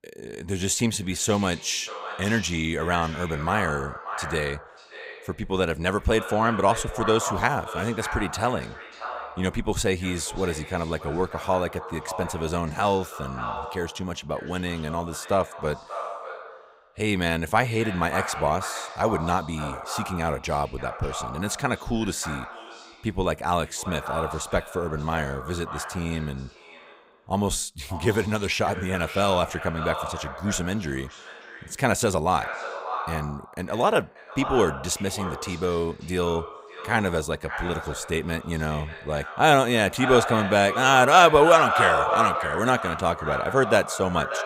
there just seems to be so much energy around urban meyer today for people that have never played for him but also for those who have. And I think that's pretty telling. You know, people say he's what is he? Kind of like a workaholic at the expense of his own health and he cares too much about winning and all this stuff, but hey man, if I hated my ex-boss, I would not be seeking out a job with that person. And it's kind of cool to see people like Alex Smith out of respect for Urban Meyer visit this team and almost give it another shot in the NFL after coming back from such a gruesome injury. It's kind of says a lot. And and a lot of People are dismissing the Tebow deal kind of as like a political statement, you know? Like, I don't, yeah, Tebow's coming back. I don't, I, but I don't care. I don't care. We're not going to talk about it. I've heard that so much